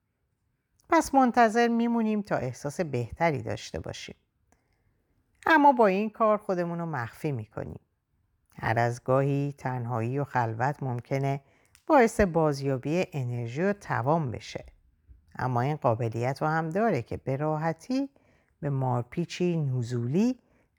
پس منتظر میمونیم تا احساس بهتری داشته باشیم. اما با این کار خودمون رو مخفی میکنیم. هر از گاهی تنهایی و خلوت ممکنه باعث بازیابی انرژی و توام بشه. اما این قابلیت رو هم داره که به راحتی به مارپیچی نزولی